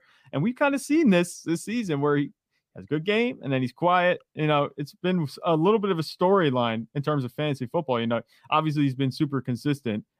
And we've kind of seen this this season where he has a good game and then he's quiet. You know, it's been a little bit of a storyline in terms of fantasy football. You know, obviously he's been super consistent